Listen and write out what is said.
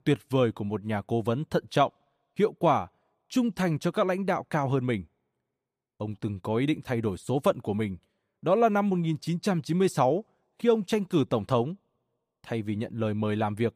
tuyệt vời của một nhà cố vấn thận trọng, hiệu quả, trung thành cho các lãnh đạo cao hơn mình. Ông từng có ý định thay đổi số phận của mình, đó là năm 1996, khi ông tranh cử Tổng thống. Thay vì nhận lời mời làm việc,